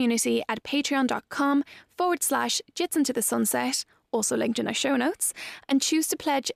at patreon.com forward slash jits into the sunset. Also linked in our show notes, and choose to pledge